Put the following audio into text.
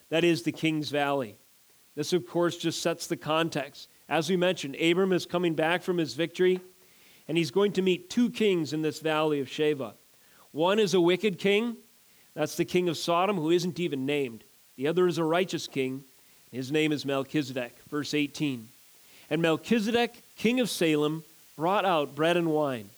that is the king's valley. This, of course, just sets the context. As we mentioned, Abram is coming back from his victory, and he's going to meet two kings in this valley of Sheva. One is a wicked king, that's the king of Sodom who isn't even named. The other is a righteous king, and his name is Melchizedek, verse 18. And Melchizedek, king of Salem, Brought out bread and wine.